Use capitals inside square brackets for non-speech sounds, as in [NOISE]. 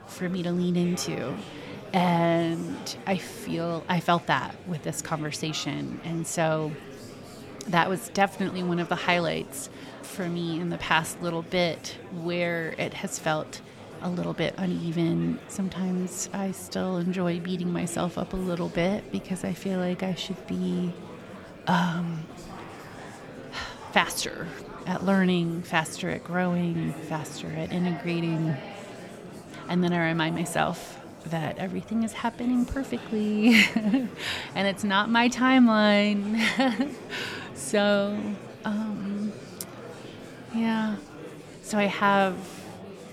for me to lean into and i feel i felt that with this conversation and so that was definitely one of the highlights for me in the past little bit where it has felt a little bit uneven. Sometimes I still enjoy beating myself up a little bit because I feel like I should be um, faster at learning, faster at growing, faster at integrating. And then I remind myself. That everything is happening perfectly [LAUGHS] and it's not my timeline. [LAUGHS] so, um, yeah. So I have